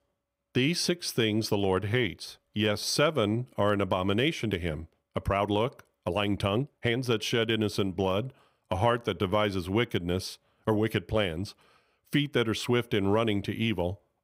these six things the lord hates yes seven are an abomination to him a proud look a lying tongue hands that shed innocent blood a heart that devises wickedness or wicked plans, feet that are swift in running to evil,